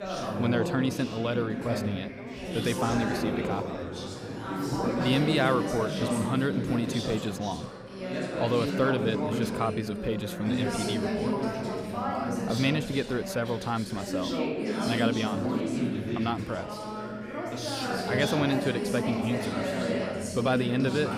when their attorney sent a letter requesting it that they finally received a copy the MBI report is 122 pages long although a third of it is just copies of pages from the mpd report i've managed to get through it several times myself and i gotta be honest i'm not impressed I guess I went into it expecting answers, but by the end of it,